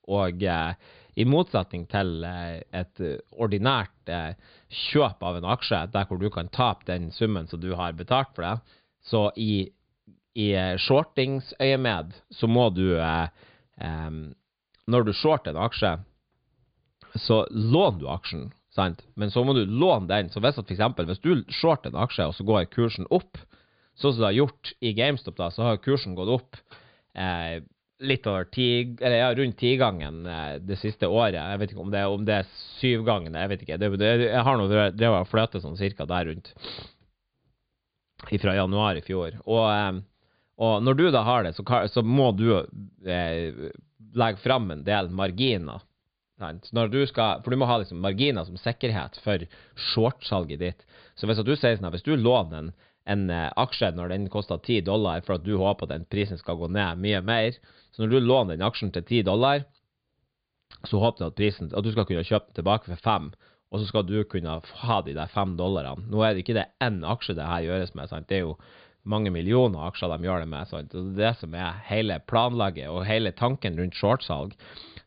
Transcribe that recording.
Og i motsetning til et ordinært kjøp av en aksje, der hvor du kan tape den summen som du har betalt for det, så i i shortingsøyemed så må du eh, eh, Når du shorter en aksje, så låner du aksjen, sant, men så må du låne den. Så hvis at f.eks. hvis du shorter en aksje, og så går kursen opp, sånn som det har gjort i GameStop, da, så har kursen gått opp eh, litt over ti, eller ja, rundt tigangen eh, det siste året, jeg vet ikke om det, om det er syv gangene, jeg vet ikke. Det jeg, jeg har fløtet sånn cirka der rundt, ifra januar i fjor. og eh, og når du da har det, så, så må du eh, legge fram en del marginer. Når du, skal, for du må ha liksom marginer som sikkerhet for shortsalget ditt. Så Hvis at du sier sånn at hvis du låner en, en aksje når den koster 10 dollar for at du håper at den prisen skal gå ned mye mer så Når du låner den aksjen til 10 dollar, så håper du at, prisen, at du skal kunne kjøpe den tilbake for 5, og så skal du kunne ha de der 5 dollarene. Nå er det ikke det én aksje det her gjøres med. Sant? det er jo mange millioner aksjer de gjør det med. Det er det som er hele planlegget og hele tanken rundt shortsalg.